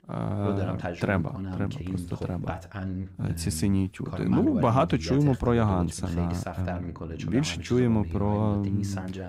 треба. Треба, просто треба. Ці сині тюди. Ну, багато чуємо про Ягансена. Більше чуємо про